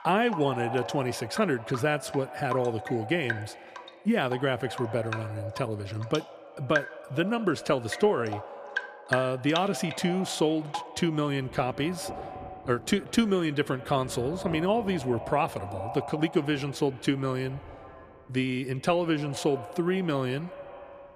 I wanted a twenty six hundred because that's what had all the cool games. Yeah, the graphics were better on Intellivision, but but the numbers tell the story. Uh, the Odyssey two sold two million copies, or two, 2 million different consoles. I mean, all these were profitable. The ColecoVision sold two million. The Intellivision sold three million.